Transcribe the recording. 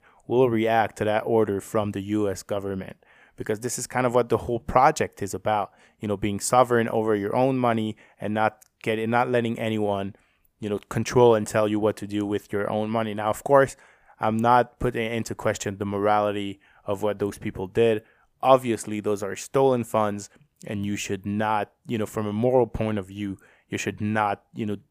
will react to that order from the us government because this is kind of what the whole project is about you know being sovereign over your own money and not getting not letting anyone you know control and tell you what to do with your own money now of course i'm not putting into question the morality of what those people did obviously those are stolen funds and you should not you know from a moral point of view you should not you know